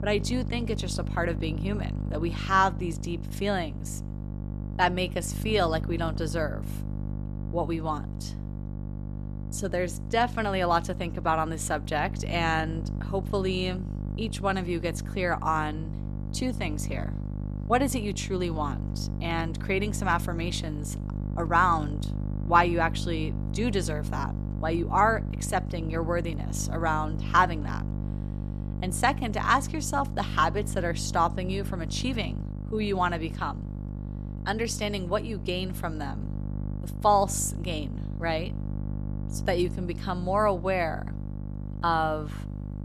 But I do think it's just a part of being human that we have these deep feelings that make us feel like we don't deserve what we want. So there's definitely a lot to think about on this subject. And hopefully, each one of you gets clear on two things here. What is it you truly want? And creating some affirmations around why you actually do deserve that, why you are accepting your worthiness around having that. And second, to ask yourself the habits that are stopping you from achieving who you want to become, understanding what you gain from them, the false gain, right? So that you can become more aware of